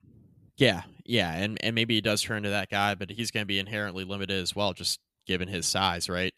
Yeah, yeah, and and maybe he does turn to that guy, but he's going to be inherently limited as well, just given his size, right,